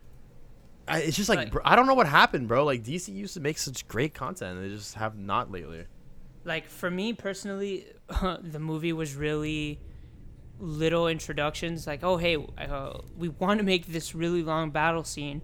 it's just like bro, I don't know what happened, bro like d c used to make such great content, and they just have not lately. Like, for me personally, uh, the movie was really little introductions. Like, oh, hey, uh, we want to make this really long battle scene,